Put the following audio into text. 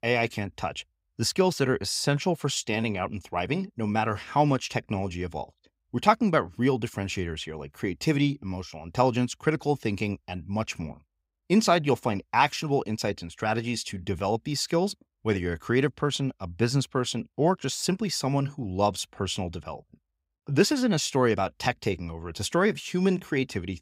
AI can't touch, the skills that are essential for standing out and thriving, no matter how much technology evolves. We're talking about real differentiators here, like creativity, emotional intelligence, critical thinking, and much more. Inside, you'll find actionable insights and strategies to develop these skills, whether you're a creative person, a business person, or just simply someone who loves personal development. This isn't a story about tech taking over. It's a story of human creativity